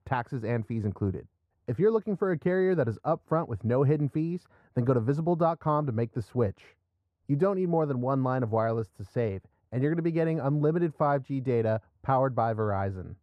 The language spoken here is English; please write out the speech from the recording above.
taxes and fees included. If you're looking for a carrier that is upfront with no hidden fees, then go to Visible.com to make the switch. You don't need more than one line of wireless to save. And you're going to be getting unlimited 5G data powered by Verizon.